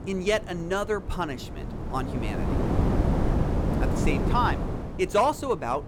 in yet another punishment on humanity. At the same time, it's also about